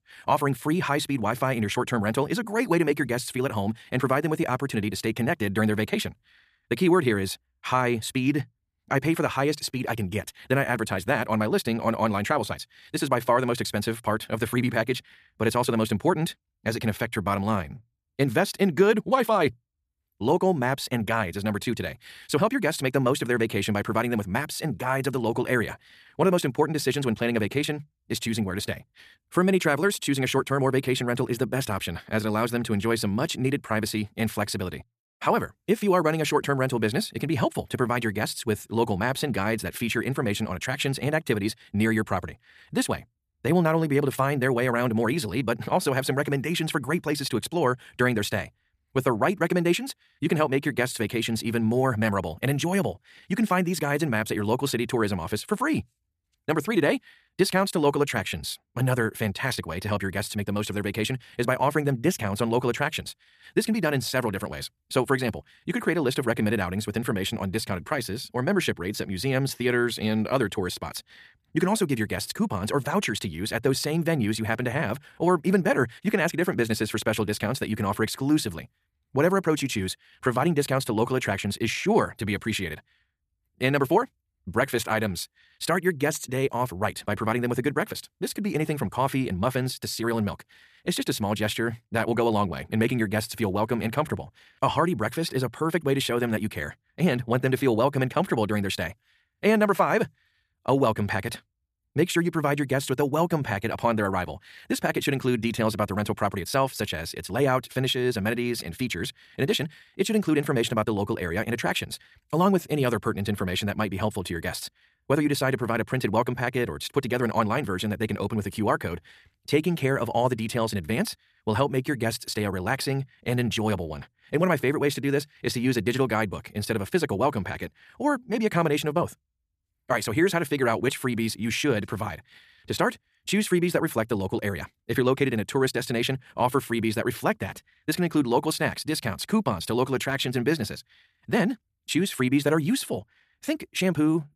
Offering free high speed Wi Fi in your short term rental is a great way to make your guests feel at home and provide them with the opportunity to stay connected during their vacation. The key word here is high speed. I pay for the highest speed I can get, then I advertise that on my listing on online travel sites. This is by far the most expensive part of the freebie package. But it's also the most important as it can affect your bottom line. Invest in good Wi Fi! Local maps and guides is number two today. So help your guests make the most of their vacation by providing them with maps and guides of the local area. One of the most important decisions when planning a vacation is choosing where to stay. For many travelers, choosing a short term or vacation rental is the best option as it allows them to enjoy some much needed privacy and flexibility. However, if you are running a short term rental business, it can be helpful to provide your guests with local maps and guides that feature information on attractions and activities near your property. This way, they will not only be able to find their way around more easily, but also have some recommendations for great places to explore during their stay. With the right recommendations, you can help make your guests' vacations even more memorable and enjoyable. You can find these guides and maps at your local city tourism office for free. Number three today Discounts to Local Attractions. Another fantastic way to help your guests make the most of their vacation is by offering them discounts on local attractions. This can be done in several different ways. So, for example, you could create a list of recommended outings with information on discounted prices or membership rates at museums, theaters, and other tourist spots. You can also give your guests coupons or vouchers to use at those same venues you happen to have. Or, even better, you can ask different businesses for special discounts that you can offer exclusively. Whatever approach you choose, providing discounts to local attractions is sure to be appreciated. And number four, Breakfast items. Start your guests' day off right by providing them with a good breakfast. This could be anything from coffee and muffins to cereal and milk. It's just a small gesture that will go a long way in making your guests feel welcome and comfortable. A hearty breakfast is a perfect way to show them that you care and want them to feel welcome and comfortable during their stay. And number five, a welcome packet. Make sure you provide your guests with a welcome packet upon their arrival. This packet should include details about the rental property itself, such as its layout, finishes, amenities, and features. In addition, it should include information about the local area and attractions, along with any other pertinent information that might be helpful to your guests. Whether you decide to provide a printed welcome packet or just put together an online version that they can open with a QR code, taking care of all the details in advance. Will help make your guests stay a relaxing and enjoyable one. And one of my favorite ways to do this is to use a digital guidebook instead of a physical welcome packet, or maybe a combination of both. All right, so here's how to figure out which freebies you should provide. To start, choose freebies that reflect the local area. If you're located in a tourist destination, offer freebies that reflect that. This can include local snacks, discounts, coupons to local attractions and businesses. Then choose freebies that are useful. Think shampoo,